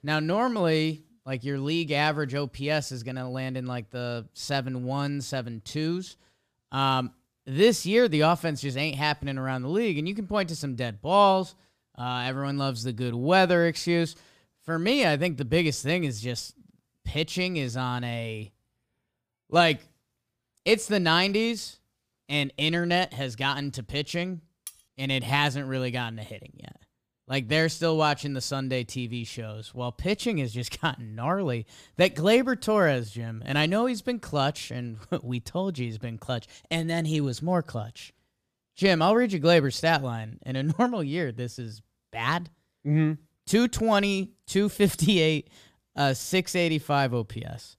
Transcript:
Now, normally, like, your league average OPS is going to land in, like, the 7-1, 7 um, This year, the offense just ain't happening around the league, and you can point to some dead balls. Uh, everyone loves the good weather excuse. For me, I think the biggest thing is just pitching is on a, like, it's the 90s, and internet has gotten to pitching. And it hasn't really gotten to hitting yet. Like they're still watching the Sunday TV shows while pitching has just gotten gnarly. That Glaber Torres, Jim, and I know he's been clutch, and we told you he's been clutch, and then he was more clutch. Jim, I'll read you Glaber's stat line. In a normal year, this is bad. Mm-hmm. 220, 258, uh, 685 OPS.